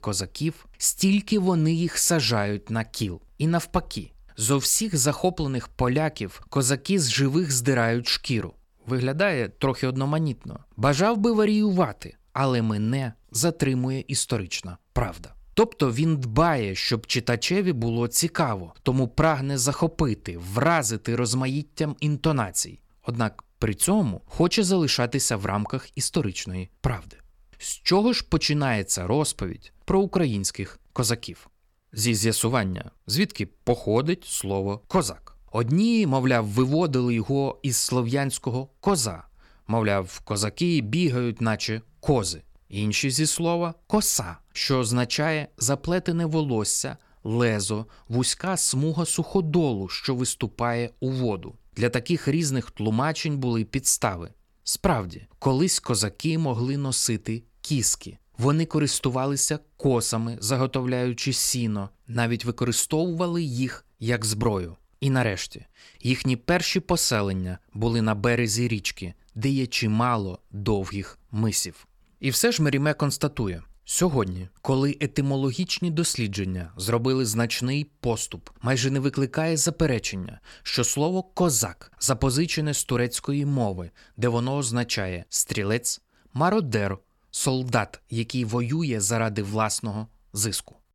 козаків, стільки вони їх сажають на кіл. І навпаки, зо всіх захоплених поляків козаки з живих здирають шкіру. Виглядає трохи одноманітно. Бажав би варіювати. Але мене затримує історична правда. Тобто він дбає, щоб читачеві було цікаво, тому прагне захопити, вразити розмаїттям інтонацій, однак при цьому хоче залишатися в рамках історичної правди. З чого ж починається розповідь про українських козаків зі з'ясування, звідки походить слово козак? Одні, мовляв, виводили його із слов'янського коза. Мовляв, козаки бігають, наче кози. Інші, зі слова, коса, що означає заплетене волосся, лезо, вузька смуга суходолу, що виступає у воду. Для таких різних тлумачень були підстави. Справді, колись козаки могли носити кіски. Вони користувалися косами, заготовляючи сіно, навіть використовували їх як зброю. І нарешті, їхні перші поселення були на березі річки. Де є чимало довгих мисів. І все ж Меріме констатує: сьогодні, коли етимологічні дослідження зробили значний поступ, майже не викликає заперечення, що слово козак запозичене з турецької мови, де воно означає стрілець, мародер, солдат, який воює заради власного зиску.